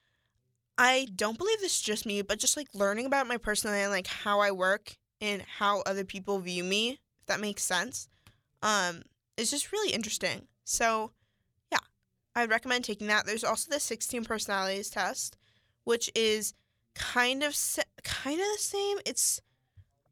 I don't believe this is just me, but just like learning about my personality and like how I work and how other people view me that makes sense. Um it's just really interesting. So yeah, I'd recommend taking that. There's also the 16 personalities test, which is kind of kind of the same. It's